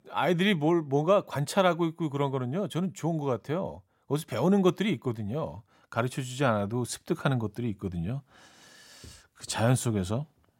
아이들이 뭘, 뭔가 관찰하고 있고 그런 거는요, 저는 좋은 거 같아요. 어디서 배우는 것들이 있거든요. 가르쳐 주지 않아도 습득하는 것들이 있거든요. 그 자연 속에서.